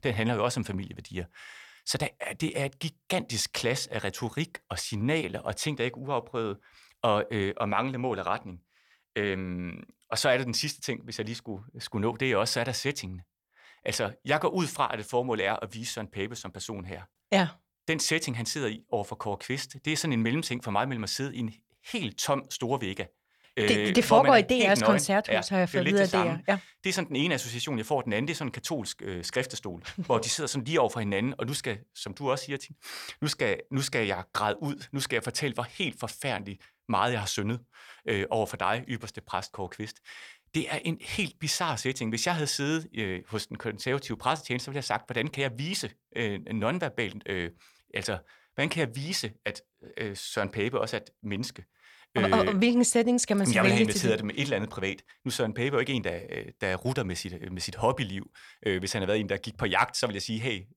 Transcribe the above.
den handler jo også om familieværdier. Så der er, det er et gigantisk klasse af retorik og signaler og ting, der er ikke er uafprøvet, og, øh, og mangler mål og retning. Øh, og så er det den sidste ting, hvis jeg lige skulle, skulle nå, det er også, så er der settingen. Altså, jeg går ud fra, at det formål er at vise en Pape som person her. Ja. Den setting, han sidder i over for Kåre Kvist, det er sådan en mellemting for mig mellem at sidde i en helt tom, store vægge. Det, øh, det foregår hvor i DR's koncert, ja, så har jeg fået videre af det. Ja. Det er sådan den ene association, jeg får og den anden, det er sådan en katolsk øh, skriftestol, hvor de sidder sådan lige over for hinanden, og nu skal, som du også siger, til, nu skal, nu, skal, jeg græde ud, nu skal jeg fortælle, hvor helt forfærdeligt meget jeg har syndet øh, over for dig, ypperste præst Kåre Kvist. Det er en helt bizarre sætning. Hvis jeg havde siddet øh, hos den konservative pressetjeneste, så ville jeg have sagt, hvordan kan jeg vise øh, nonverbalt, øh, altså, hvordan kan jeg vise, at øh, Søren Pape også er et menneske? Og, øh, og hvilken sætning skal man sige? Men sig Jeg ville have inviteret til det? det med et eller andet privat. Nu er Søren Pape jo ikke en, der, der rutter med sit, med sit hobbyliv. Hvis han havde været en, der gik på jagt, så ville jeg sige, hey,